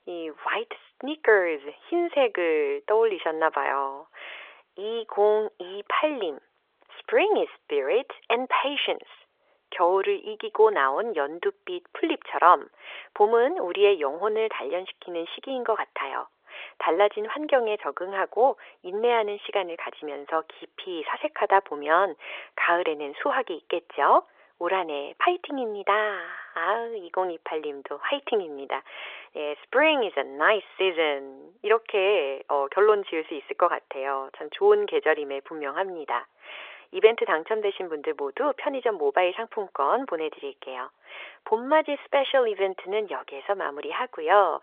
이 white sneakers 흰색을 떠올리셨나봐요. 2028님, spring is spirit and patience. 겨울을 이기고 나온 연두빛 풀잎처럼 봄은 우리의 영혼을 단련시키는 시기인 것 같아요. 달라진 환경에 적응하고 인내하는 시간을 가지면서 깊이 사색하다 보면 가을에는 수확이 있겠죠. 올 한해 파이팅입니다. 아, 2028님도 파이팅입니다. 네, Spring is a nice season. 이렇게 어, 결론 지을 수 있을 것 같아요. 참 좋은 계절임에 분명합니다. 이벤트 당첨되신 분들 모두 편의점 모바일 상품권 보내드릴게요. 봄맞이 스페셜 이벤트는 여기에서 마무리 하고요.